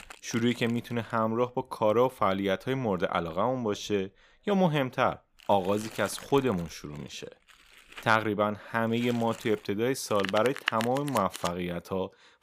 شروعی که میتونه همراه با کارا و فعالیت‌های مورد علاقه باشه یا مهمتر آغازی که از خودمون شروع میشه تقریبا همه ما تو ابتدای سال برای تمام موفقیت